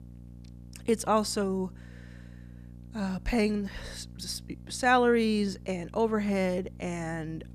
it's also uh, paying s- s- salaries and overhead and